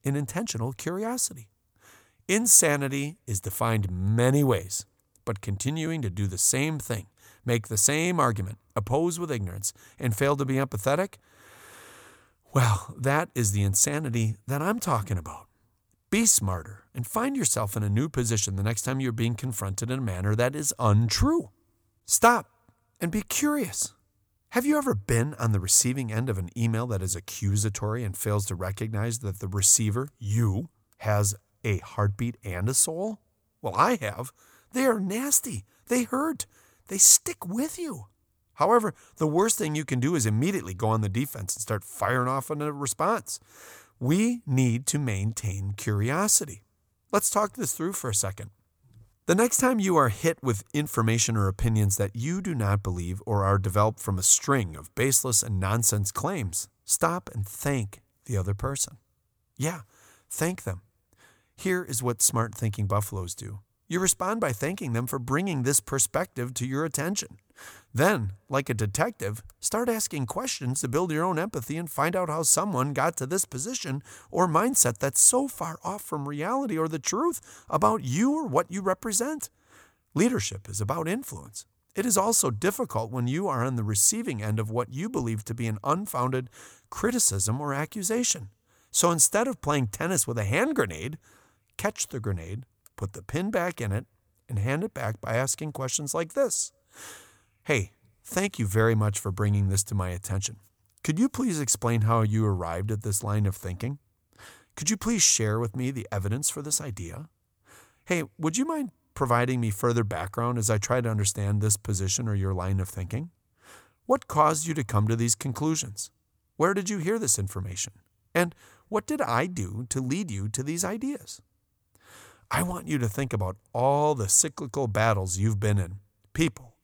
in intentional curiosity. Insanity is defined in many ways, but continuing to do the same thing, make the same argument, oppose with ignorance, and fail to be empathetic? Well, that is the insanity that I'm talking about. Be smarter and find yourself in a new position the next time you're being confronted in a manner that is untrue. Stop. And be curious. Have you ever been on the receiving end of an email that is accusatory and fails to recognize that the receiver, you, has a heartbeat and a soul? Well, I have. They are nasty, they hurt, they stick with you. However, the worst thing you can do is immediately go on the defense and start firing off in a response. We need to maintain curiosity. Let's talk this through for a second. The next time you are hit with information or opinions that you do not believe or are developed from a string of baseless and nonsense claims, stop and thank the other person. Yeah, thank them. Here is what smart thinking buffaloes do. You respond by thanking them for bringing this perspective to your attention. Then, like a detective, start asking questions to build your own empathy and find out how someone got to this position or mindset that's so far off from reality or the truth about you or what you represent. Leadership is about influence. It is also difficult when you are on the receiving end of what you believe to be an unfounded criticism or accusation. So instead of playing tennis with a hand grenade, catch the grenade. Put the pin back in it and hand it back by asking questions like this Hey, thank you very much for bringing this to my attention. Could you please explain how you arrived at this line of thinking? Could you please share with me the evidence for this idea? Hey, would you mind providing me further background as I try to understand this position or your line of thinking? What caused you to come to these conclusions? Where did you hear this information? And what did I do to lead you to these ideas? I want you to think about all the cyclical battles you've been in. People